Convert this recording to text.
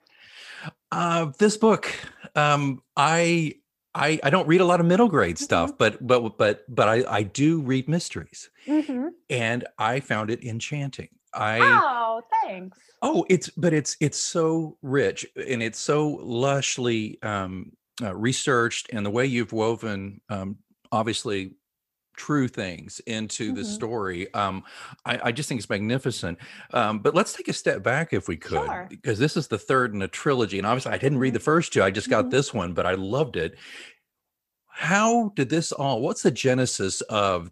uh, this book um, I, I i don't read a lot of middle grade stuff mm-hmm. but but but but i i do read mysteries mm-hmm. and i found it enchanting i oh. Thanks. Oh, it's but it's it's so rich and it's so lushly um uh, researched and the way you've woven um obviously true things into mm-hmm. the story, um I, I just think it's magnificent. Um but let's take a step back if we could, sure. because this is the third in a trilogy. And obviously I didn't read the first two, I just mm-hmm. got this one, but I loved it. How did this all what's the genesis of